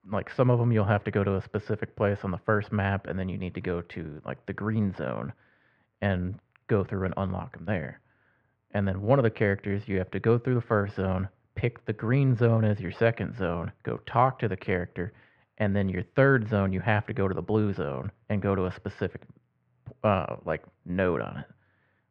like some of them you'll have to go to a specific place on the first map and then you need to go to like the green zone and go through and unlock them there. And then one of the characters, you have to go through the first zone, pick the green zone as your second zone go talk to the character and then your third zone you have to go to the blue zone and go to a specific uh, like node on it